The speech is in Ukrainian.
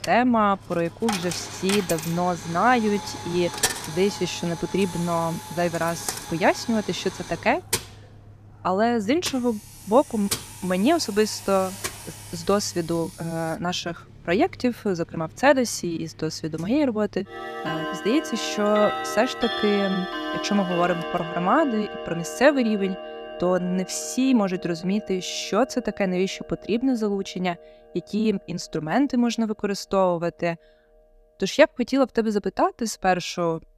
тема, про яку вже всі давно знають, і здається, що не потрібно зайвий раз пояснювати, що це таке. Але з іншого боку, мені особисто з досвіду наших проєктів, зокрема в Цедосі, і з досвіду моєї роботи, здається, що все ж таки, якщо ми говоримо про громади і про місцевий рівень, то не всі можуть розуміти, що це таке, навіщо потрібне залучення. Які інструменти можна використовувати? Тож я б хотіла б тебе запитати спершу,